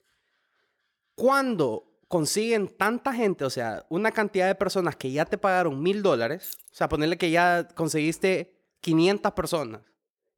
Cuando consiguen tanta gente, o sea, una cantidad de personas que ya te pagaron mil dólares, o sea, ponerle que ya conseguiste 500 personas